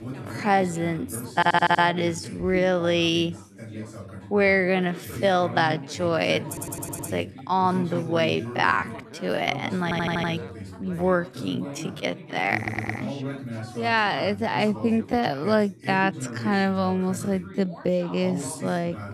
presence that is really. We're gonna feel that joy. It's like on the way back to it and like working to get there. Yeah. It, I think that like that's kind of almost like the biggest like